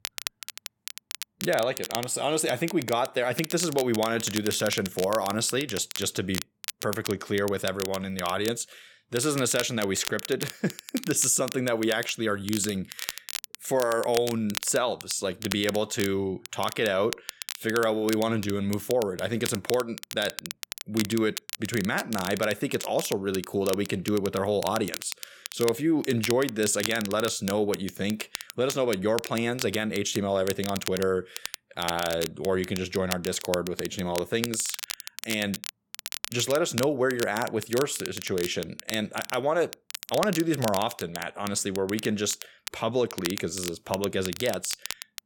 Yeah, I like it. Honestly, honestly, I think we got there. I think this is what we wanted to do this session for, honestly, just, just to be perfectly clear with everyone in the audience. This isn't a session that we scripted. this is something that we actually are using for our own selves, like to be able to talk it out, figure out what we want to do and move forward. I think it's important that we do it between matt and i but i think it's also really cool that we can do it with our whole audience so if you enjoyed this again let us know what you think let us know about your plans again html everything on twitter uh, or you can just join our discord with html all the things and just let us know where you're at with your situation and i want to i want to do these more often matt honestly where we can just publicly because this is as public as it gets